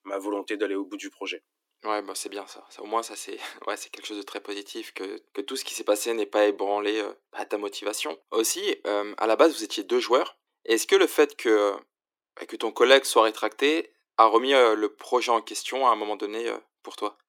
ma volonté d'aller au bout du projet. Ouais, bah c'est bien ça. ça au moins, ça, c'est, ouais, c'est quelque chose de très positif que, que tout ce qui s'est passé n'ait pas ébranlé euh, à ta motivation. Aussi, euh, à la base, vous étiez deux joueurs. Et est-ce que le fait que, que ton collègue soit rétracté a remis euh, le projet en question à un moment donné euh, pour toi